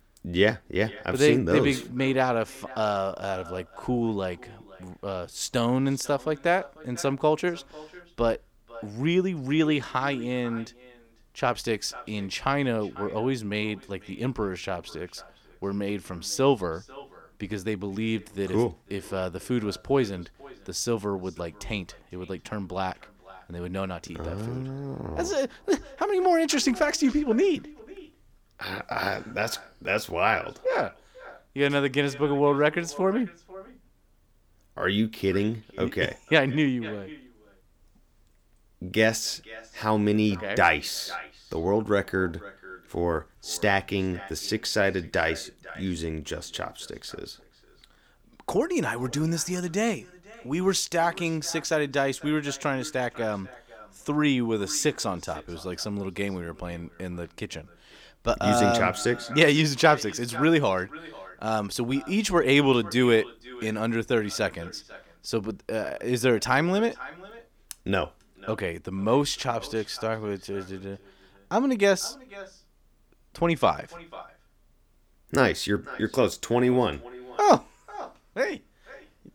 Yeah, yeah, I've they, seen those. they be made out of uh, out of like cool like uh, stone and stuff like that in some cultures. But really, really high end chopsticks in China were always made like the emperor's chopsticks were made from silver, because they believed that cool. if, if uh, the food was poisoned the silver would like taint, it would like turn black and they would know not to eat that oh. food. A, how many more interesting facts do you people need? Uh, uh, that's that's wild. Yeah. You got another Guinness Book of World Records for me? Are you kidding? Okay. yeah, I knew you would. Guess how many okay. dice the world record for stacking the six sided dice using just chopsticks is. Courtney and I were doing this the other day. We were stacking six sided dice. We were just trying to stack um, three with a six on top. It was like some little game we were playing in the kitchen. But Using um, chopsticks? Yeah, using chopsticks. It's really hard. Um, so we each were able to do it in under 30 seconds. So but uh, is there a time limit? No. Okay, the most chopsticks start with. I'm going to guess 25. Nice. You're, you're close. 21. Oh, hey.